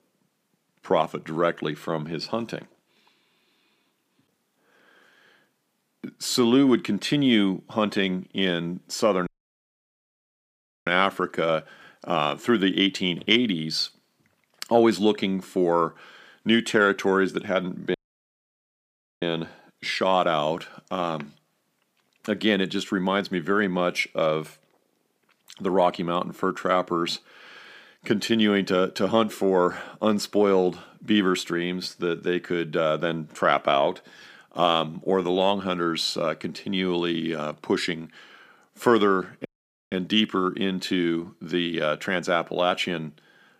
profit directly from his hunting. Salu would continue hunting in southern Africa uh, through the 1880s, always looking for. New territories that hadn't been shot out. Um, again, it just reminds me very much of the Rocky Mountain fur trappers continuing to, to hunt for unspoiled beaver streams that they could uh, then trap out, um, or the long hunters uh, continually uh, pushing further and deeper into the uh, Trans Appalachian